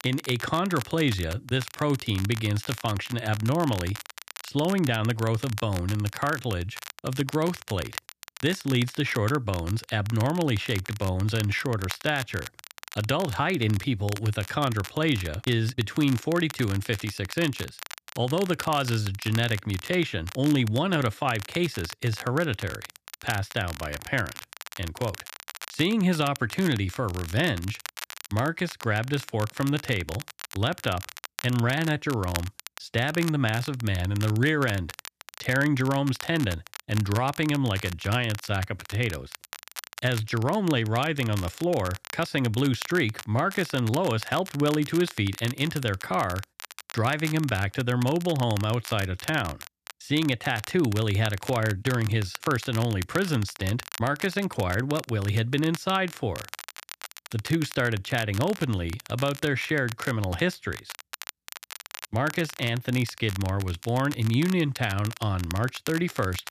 In achondroplasia, this protein begins to function abnormally, slowing down the growth of bone in the cartilage. Of the growth plate. This leads to shorter bones, abnormally shaped bones, and shorter stature. Adult height in people with achondroplasia is between 42 and 56 inches. Although the cause is a genetic mutation, only one out of five cases is hereditary, passed down by a parent. End quote. Seeing his opportunity for revenge, Marcus grabbed his fork from the table, leapt up, and ran at Jerome, stabbing the massive man in the rear end, tearing Jerome's tendon. And dropping him like a giant sack of potatoes. As Jerome lay writhing on the floor, cussing a blue streak, Marcus and Lois helped Willie to his feet and into their car, driving him back to their mobile home outside of town. Seeing a tattoo Willie had acquired during his first and only prison stint, Marcus inquired what Willie had been inside for. The two started chatting openly about their shared criminal histories. Marcus Anthony Skidmore was born in Uniontown on March 31st.